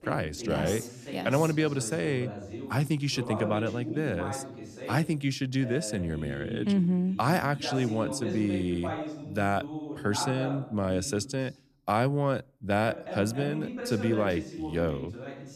Christ, yes. right? Yes. And I want to be able to say, I think you should think about it like this. I think you should do this in your marriage. Mm-hmm. I actually want to be. That person, my assistant, I want that husband to be like, Yo,